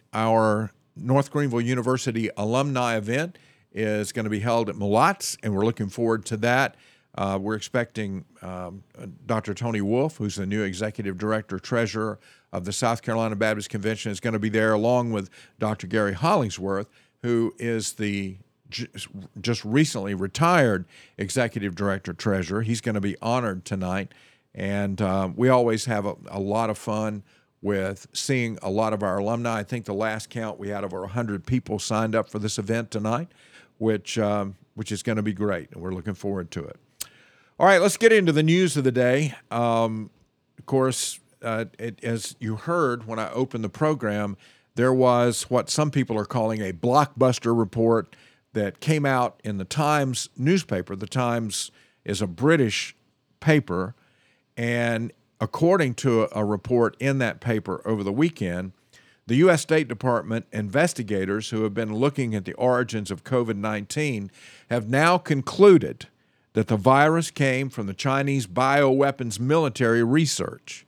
our north greenville university alumni event is going to be held at mulats and we're looking forward to that uh, we're expecting um, Dr. Tony Wolf, who's the new Executive Director Treasurer of the South Carolina Baptist Convention, is going to be there along with Dr. Gary Hollingsworth, who is the j- just recently retired Executive Director Treasurer. He's going to be honored tonight. And uh, we always have a, a lot of fun with seeing a lot of our alumni. I think the last count we had over 100 people signed up for this event tonight, which um, which is going to be great. And we're looking forward to it. All right, let's get into the news of the day. Um, of course, uh, it, as you heard when I opened the program, there was what some people are calling a blockbuster report that came out in the Times newspaper. The Times is a British paper. And according to a, a report in that paper over the weekend, the US State Department investigators who have been looking at the origins of COVID 19 have now concluded. That the virus came from the Chinese bioweapons military research.